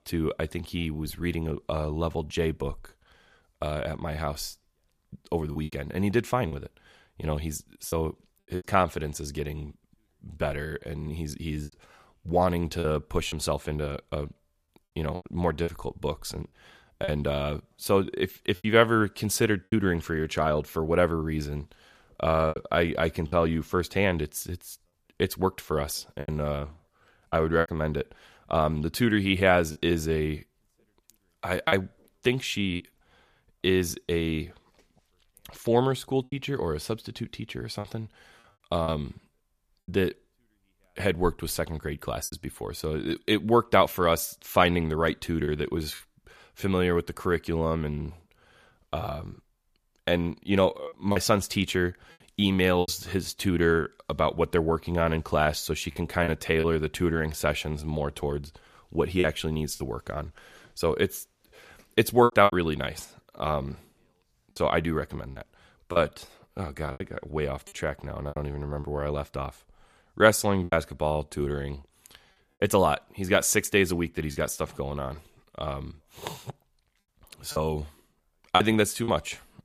to i think he was reading a, a level j book uh, at my house over the weekend, and he did fine with it. You know, he's so his confidence is getting better, and he's he's wanting to push himself into a you know more difficult books and and uh, so if if you've ever considered tutoring for your child for whatever reason, uh, I I can tell you firsthand it's it's it's worked for us, and uh, I would recommend it. Um, the tutor he has is a I I think she. Is a former school teacher or a substitute teacher or something um, that had worked with second grade classes before. So it, it worked out for us finding the right tutor that was familiar with the curriculum and um, and you know my son's teacher emails his tutor about what they're working on in class so she can kind of tailor the tutoring sessions more towards what he actually needs to work on. So it's it's worked out really nice. Um so I do recommend that. But oh god, I got way off the track now and I don't even remember where I left off. Wrestling, basketball, tutoring. It's a lot. He's got 6 days a week that he's got stuff going on. Um so I think that's too much uh